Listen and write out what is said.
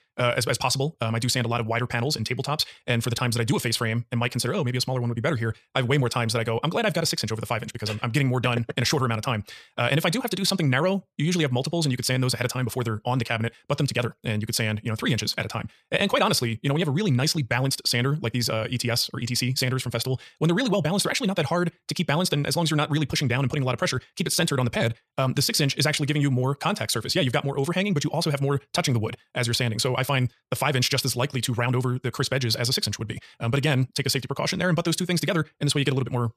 uh, as, as possible. Um, I do sand a lot of wider panels and tabletops. And for the times that I do a face frame and might consider, oh, maybe a smaller one would be better here i have way more times that i go i'm glad i've got a six inch over the five inch because i'm, I'm getting more done in a shorter amount of time uh, and if i do have to do something narrow you usually have multiples and you could sand those ahead of time before they're on the cabinet but them together and you could sand you know three inches at a time and, and quite honestly you know when you have a really nicely balanced sander like these uh, ets or etc sanders from festival when they're really well balanced they're actually not that hard to keep balanced, and as long as you're not really pushing down and putting a lot of pressure, keep it centered on the pad. Um, the six inch is actually giving you more contact surface. Yeah, you've got more overhanging, but you also have more touching the wood as you're sanding. So I find the five inch just as likely to round over the crisp edges as a six inch would be. Um, but again, take a safety precaution there and butt those two things together. And this way you get a little bit more